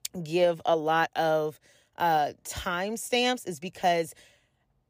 give a lot of uh, time stamps is because